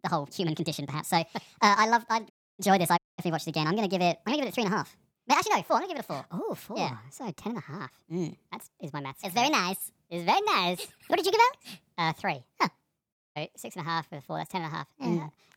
the whole human condition, perhaps. So, uh, I love. I enjoy this. I definitely watch it again. I'm going to give it. I'm going to give it a three and a half. Actually, no, four. I'm going to give it a four. Oh, four. Yeah. So ten and a half. Mm. That's is my maths. It's current. very nice. It's very nice. What did you give out? Uh, three. Oh, huh. okay. so six and a half four—that's ten and a half.